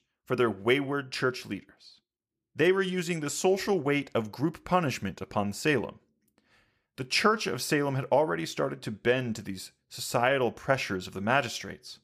For their wayward church leaders. They were using the social weight of group punishment upon Salem. The Church of Salem had already started to bend to these societal pressures of the magistrates,